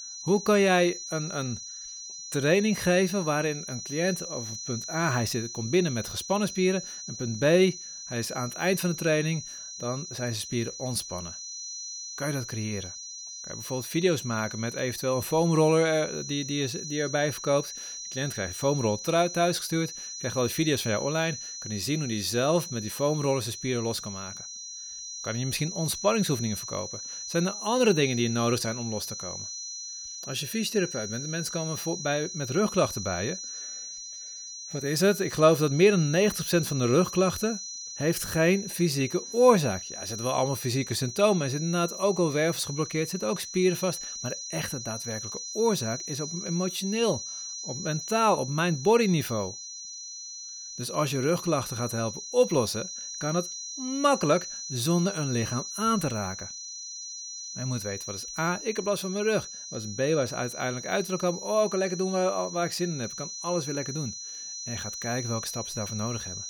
Hoe kan jij een, een training geven waarin een cliënt op punt A hij zit, komt binnen met gespannen spieren en punt B, hij is aan het eind van de training, dan zijn zijn spieren ontspannen? Kan je dat creëren? Kan je bijvoorbeeld video's maken met eventueel een foamroller die, die, die erbij je erbij verkoopt? De cliënt krijgt een foamroller thuis gestuurd. Krijgt al die video's van jou online. Kan hij zien hoe hij zelf met die foamroller zijn spieren los kan maken? Kan hij misschien ontspanningsoefeningen verkopen? Zijn er andere dingen die je nodig zijn om los te komen? Als je fysiotherapeut bent, de mensen komen met rugklachten bij je. Wat is het? Ik geloof dat meer dan 90% van de rugklachten. Heeft geen fysieke oorzaak. Ja, er zitten wel allemaal fysieke symptomen. Er zitten inderdaad ook al wervels geblokkeerd, er zitten ook spieren vast. Maar de echte daadwerkelijke oorzaak is op emotioneel, op mentaal, op mijn body niveau. Dus als je rugklachten gaat helpen oplossen, kan dat makkelijk zonder een lichaam aan te raken. Maar je moet weten, wat is A, ik heb last van mijn rug. Wat is B, waar ze uiteindelijk uitdrukken. Oh, ik kan lekker doen waar, waar ik zin in heb. Ik kan alles weer lekker doen. En je gaat kijken welke stappen ze daarvoor nodig hebben.